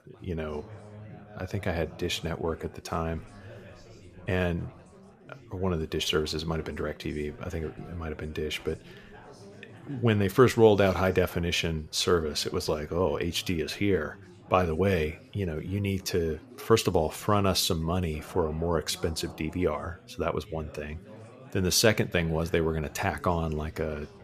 you know I think I had Dish Network at the time and one of the Dish services might have been Directv I think it might have been Dish, but when they first rolled out high definition service, it was like oh HD is here. By the way, you know, you need to first of all front us some money for a more expensive DVR. So that was one thing. Then the second thing was they were going to tack on like a